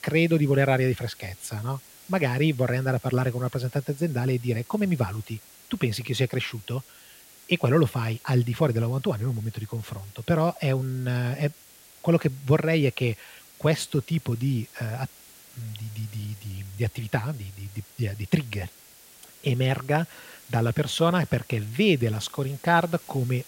credo di voler aria di freschezza no? magari vorrei andare a parlare con un rappresentante aziendale e dire come mi valuti tu pensi che sia cresciuto e quello lo fai al di fuori della one to one in un momento di confronto. Però è un, è quello che vorrei è che questo tipo di, uh, di, di, di, di, di attività, di, di, di, di trigger, emerga dalla persona perché vede la scoring card come